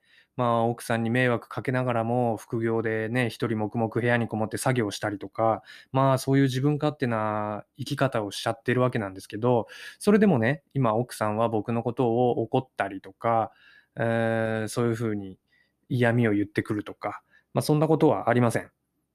まあ、奥さんに迷惑かけながらも、副業でね、一人黙々部屋にこもって作業したりとか、まあ、そういう自分勝手な生き方をしちゃってるわけなんですけど、それでもね、今、奥さんは僕のことを怒ったりとか、そういうふうに嫌味を言ってくるとか、まあ、そんなことはありません。